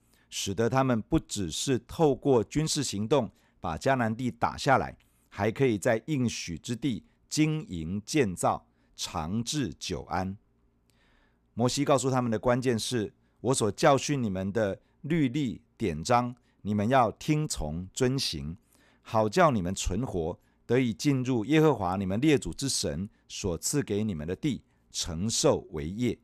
，使得他们不只是透过军事行动把迦南地打下来，还可以在应许之地经营建造，长治久安。摩西告诉他们的关键是：我所教训你们的律例典章。你们要听从遵行，好叫你们存活，得以进入耶和华你们列祖之神所赐给你们的地，承受为业